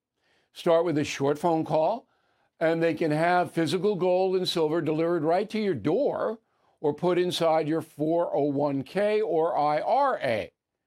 Start with a short phone call, and they can have physical gold and silver delivered right to your door or put inside your 401k or IRA.